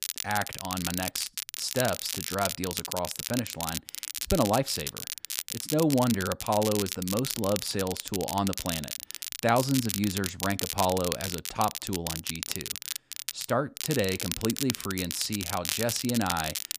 act on my next steps to drive deals across the finish line. It's been a lifesaver. It's no wonder Apollo is the most loved sales tool on the planet. Thousands of users rank Apollo as a top tool on G2. Start today completely free and see how Jesse and I